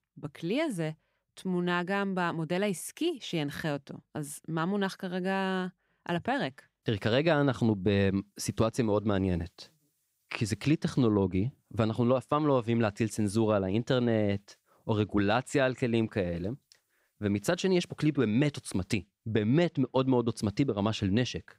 בכלי הזה, תמונה גם במודל העסקי שינחה אותו. אז מה מונח כרגע על הפרק? תראי, כרגע אנחנו בסיטואציה מאוד מעניינת. Mm-hmm. כי זה כלי טכנולוגי, ואנחנו לא, אף פעם לא אוהבים להטיל צנזורה על האינטרנט, או רגולציה על כלים כאלה. ומצד שני, יש פה כלי באמת עוצמתי, באמת מאוד מאוד עוצמתי ברמה של נשק.